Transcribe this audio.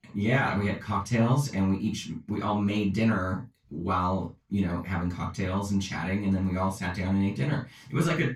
yeah. We had cocktails and we each, we all made dinner while, you know, having cocktails and chatting. And then we all sat down and ate dinner. It was like a,